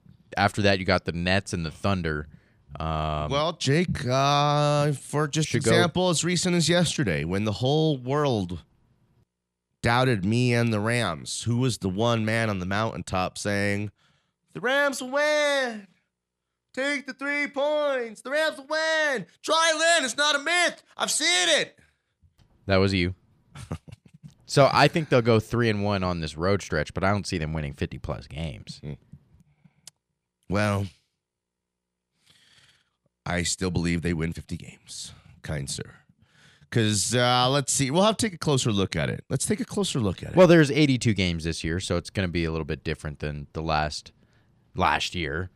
after that, you got the nets and the thunder. Um, well, jake, uh, for just example, go. as recent as yesterday, when the whole world doubted me and the rams, who was the one man on the mountaintop saying, the rams will win? take the three points. the rams will win. try it. it's not a myth. i've seen it. that was you. so i think they'll go three and one on this road stretch but i don't see them winning 50 plus games well i still believe they win 50 games kind sir because uh, let's see we'll have to take a closer look at it let's take a closer look at it well there's 82 games this year so it's going to be a little bit different than the last last year